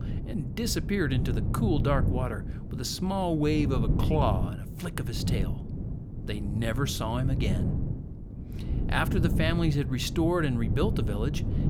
and disappeared into the cool dark water with a small wave of a claw and a flick of his tail. They never saw him again. After the families had restored and rebuilt the village,